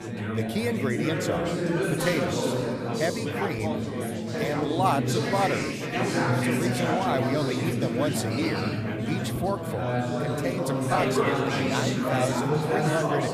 The key ingredients are potatoes, heavy cream, and lots of butter. There's a reason why we only eat them once a year. Each forkful contains approximately